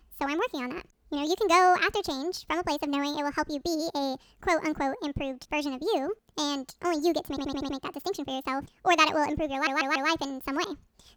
So, I'm working on that. You know, you can go after change from a place of knowing it will help you be a quote unquote improved version of you, and only you get to make that distinction for yourself, or that it will improve your life in some way.